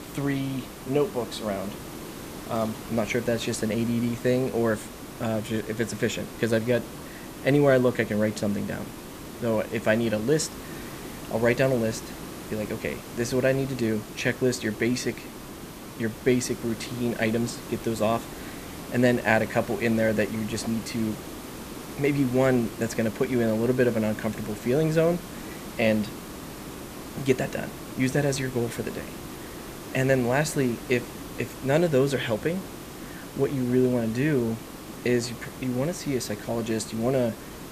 three notebooks around. Um, I'm not sure if that's just an add thing or if uh, if it's efficient because I've got anywhere I look, I can write something down. So if I need a list, I'll write down a list, be like, okay, this is what I need to do checklist your basic your basic routine items, get those off and then add a couple in there that you just need to maybe one that's going to put you in a little bit of an uncomfortable feeling zone and get that done. use that as your goal for the day. And then lastly if, if none of those are helping, what you really want to do is you, pr- you want to see a psychologist. You want to